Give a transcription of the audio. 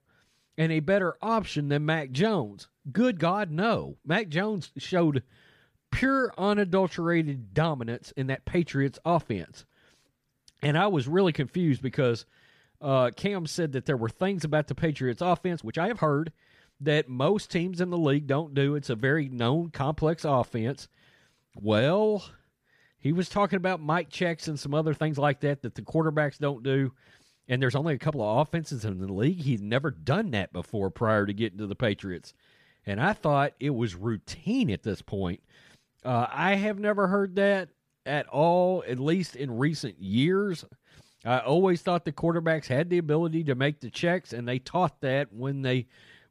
and a better option than Mac Jones? Good God, no. Mac Jones showed pure unadulterated dominance in that Patriots offense. And I was really confused because uh Cam said that there were things about the Patriots offense which I have heard that most teams in the league don't do. It's a very known complex offense. Well, he was talking about Mike checks and some other things like that that the quarterbacks don't do and there's only a couple of offenses in the league he's never done that before prior to getting to the Patriots. And I thought it was routine at this point. Uh, I have never heard that at all at least in recent years. I always thought the quarterbacks had the ability to make the checks and they taught that when they